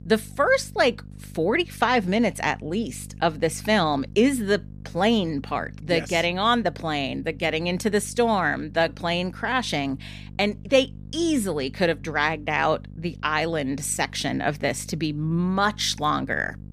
the first like 45 minutes at least of this film is the plane part the yes. getting on the plane the getting into the storm the plane crashing and they easily could have dragged out the island section of this to be much longer